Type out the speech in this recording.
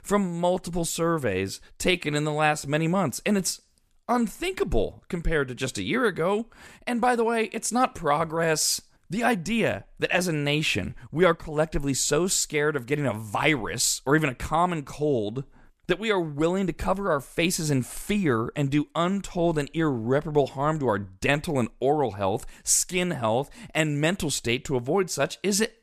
from multiple surveys taken in the last many months. And it's unthinkable compared to just a year ago. And by the way, it's not progress. The idea that as a nation, we are collectively so scared of getting a virus or even a common cold. That we are willing to cover our faces in fear and do untold and irreparable harm to our dental and oral health, skin health, and mental state to avoid such is,